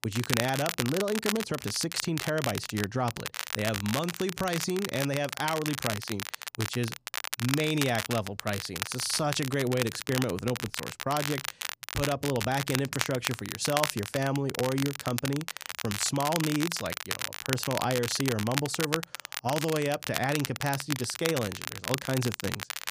you can add up in little increments or up to 16 terabytes to your droplet. They have monthly pricing and they have hourly pricing, which is maniac level pricing. This is such a great way to experiment with an open source project. Put up a little back-end infrastructure for yourself, your family, or your company from small needs like, you know, a personal IRC or a Mumble server all the way up to adding capacity to Scale Engine. There's all kinds of things